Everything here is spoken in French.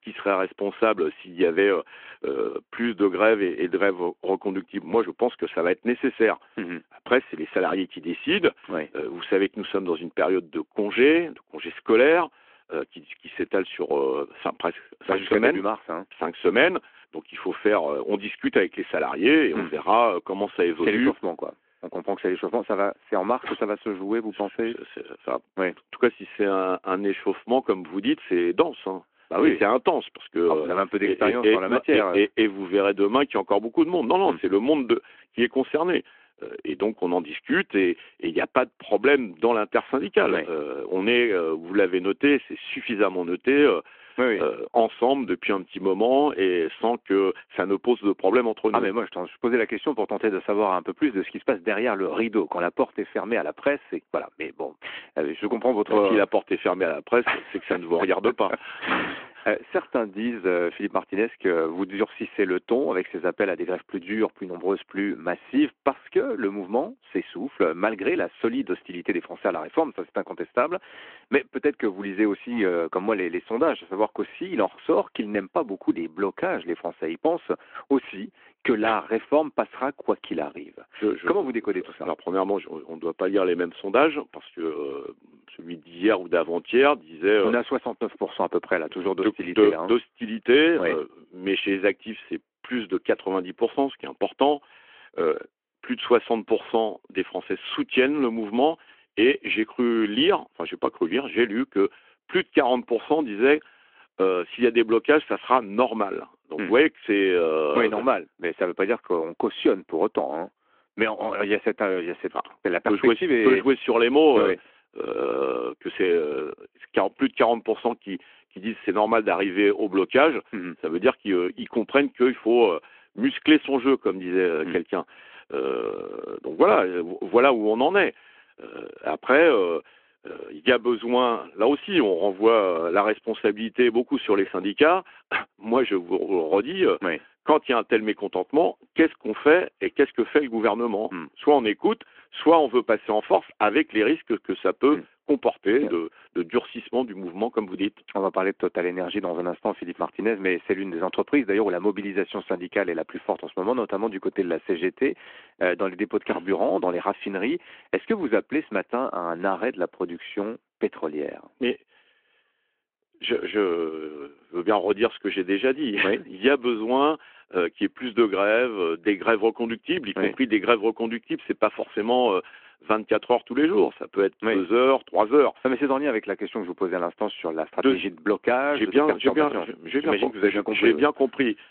qui serait responsable s'il y avait euh, euh, plus de grèves et, et de grèves reconductibles. Moi, je pense que ça va être nécessaire. Mmh. Après, c'est les salariés qui décident. Oui. Euh, vous savez que nous sommes dans une période de congés, de congés scolaires, euh, qui, qui s'étale sur euh, cinq, presque cinq bah, semaines. Jusqu'à cinq, début mars, hein. cinq semaines. Donc, il faut faire, euh, on discute avec les salariés et mmh. on verra comment ça évolue. C'est l'échauffement, quoi. On comprend que c'est l'échauffement. Ça va... C'est en mars que ça va se jouer, vous c'est, pensez c'est... Enfin... Ouais. En tout cas, si c'est un, un échauffement, comme vous dites, c'est dense. Hein. Bah oui. C'est intense. Parce que, vous avez un peu d'expérience euh... sur, et, et, sur la bah, matière. Et, et, et vous verrez demain qu'il y a encore beaucoup de monde. Non, non, hum. c'est le monde de... qui est concerné. Et donc, on en discute et il n'y a pas de problème dans l'intersyndical. Ouais. Euh, on est, vous l'avez noté, c'est suffisamment noté, oui, oui. Euh, ensemble depuis un petit moment et sans que ça ne pose de problème entre nous. Ah mais moi je, je posais la question pour tenter de savoir un peu plus de ce qui se passe derrière le rideau quand la porte est fermée à la presse et voilà. Mais bon, euh, je comprends votre. Mais si la porte est fermée à la presse, c'est que ça ne vous regarde pas. – Certains disent, Philippe Martinez, que vous durcissez le ton avec ces appels à des grèves plus dures, plus nombreuses, plus massives, parce que le mouvement s'essouffle, malgré la solide hostilité des Français à la réforme, ça c'est incontestable, mais peut-être que vous lisez aussi, comme moi, les, les sondages, à savoir qu'aussi il en ressort qu'ils n'aiment pas beaucoup les blocages, les Français y pensent aussi que la réforme passera quoi qu'il arrive. Je, je, Comment vous décodez je, tout ça Alors premièrement, on ne doit pas lire les mêmes sondages, parce que euh, celui d'hier ou d'avant-hier disait... Euh, on a 69% à peu près, là, toujours de, d'hostilité. De, hein. D'hostilité, oui. euh, mais chez les actifs, c'est plus de 90%, ce qui est important. Euh, plus de 60% des Français soutiennent le mouvement, et j'ai cru lire, enfin, je n'ai pas cru lire, j'ai lu que plus de 40% disaient... Euh, s'il y a des blocages, ça sera normal. Donc mmh. vous voyez que c'est... Euh, oui, normal. Mais ça ne veut pas dire qu'on cautionne pour autant. Hein. Mais il y a cette, y a cette ah, la perspective... On peut jouer et... sur les mots. Oui. Euh, euh, que c'est euh, 40, plus de 40% qui, qui disent que c'est normal d'arriver au blocage, mmh. ça veut dire qu'ils comprennent qu'il faut muscler son jeu, comme disait mmh. quelqu'un. Euh, donc voilà, voilà où on en est. Euh, après... Euh, il y a besoin, là aussi, on renvoie la responsabilité beaucoup sur les syndicats. Moi, je vous redis, oui. quand il y a un tel mécontentement, qu'est-ce qu'on fait et qu'est-ce que fait le gouvernement mm. Soit on écoute, soit on veut passer en force avec les risques que ça peut... Mm. Comporté de, de durcissement du mouvement, comme vous dites. On va parler de Total Energy dans un instant, Philippe Martinez, mais c'est l'une des entreprises d'ailleurs où la mobilisation syndicale est la plus forte en ce moment, notamment du côté de la CGT, euh, dans les dépôts de carburant, dans les raffineries. Est-ce que vous appelez ce matin à un arrêt de la production pétrolière Mais je, je veux bien redire ce que j'ai déjà dit. Oui. Il y a besoin euh, qu'il y ait plus de grèves, des grèves reconductibles, y oui. compris des grèves reconductibles. Ce n'est pas forcément. Euh, 24 heures tous les jours, ça peut être 2 oui. heures, trois heures. Non mais c'est en lien avec la question que je vous posais à l'instant sur la stratégie de, de blocage. J'ai bien, j'ai bien, j'ai, j'ai bien, co- bien compris,